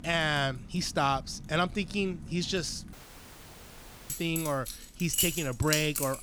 And he stops and I'm thinking he's just something or he's taking a break or